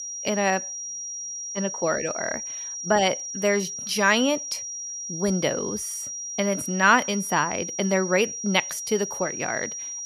in a in a corridor, but there's giant windows, and it's not inside. And they're right next to the courtyard,